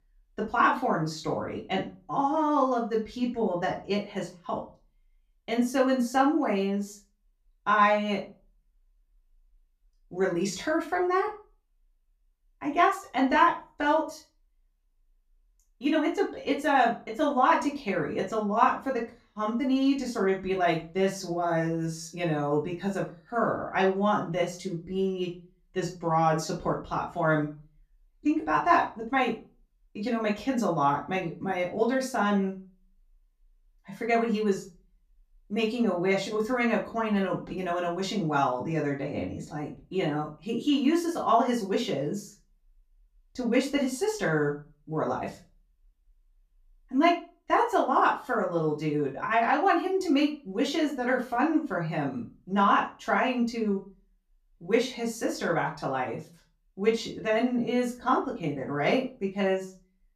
the platform story and all of the people that it has helped and so in some ways i released her from that i guess and that felt you know it's a it's a it's a lot to carry it's a lot for the company to sort of be like this was you know because of her i want this to be this broad support platform think about that with my you know my kids a lot my my older son i forget what he was making a wish throwing a coin in a you know in a wishing well the other day and he's like you know he, he uses all his wishes to wish that his sister were alive and like that's a lot for a little dude I, I want him to make wishes that are fun for him not trying to wish his sister back to life which then is complicated right because